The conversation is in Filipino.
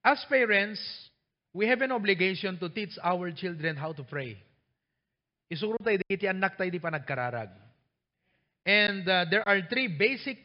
as parents, we have an obligation to teach our children how to pray pa and uh, there are three basic